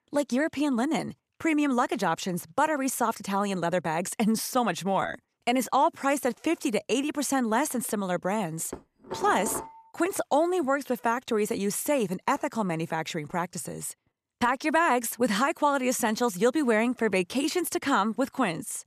like European linen, premium luggage options, buttery soft Italian leather bags, and so much more. And is all priced at 50 to 80% less than similar brands. Plus, Quince only works with factories that use safe and ethical manufacturing practices. Pack your bags with high-quality essentials you'll be wearing for vacations to come with Quince.